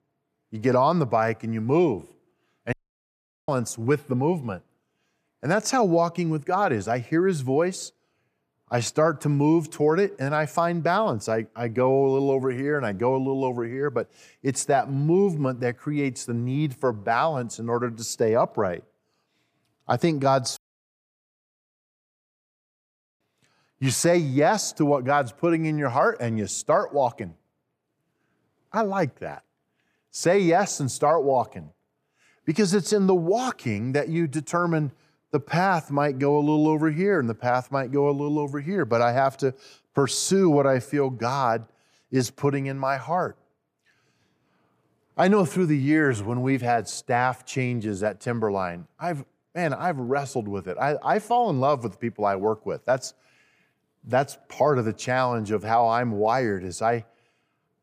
you get on the bike and you move and balance with the movement and that's how walking with God is I hear his voice I start to move toward it and I find balance. I, I go a little over here and I go a little over here, but it's that movement that creates the need for balance in order to stay upright. I think God speaks You say yes to what God's putting in your heart and you start walking. I like that. Say yes and start walking because it's in the walking that you determine. The path might go a little over here and the path might go a little over here, but I have to pursue what I feel God is putting in my heart. I know through the years when we've had staff changes at Timberline i've man I've wrestled with it I, I fall in love with the people I work with that's that's part of the challenge of how I'm wired is i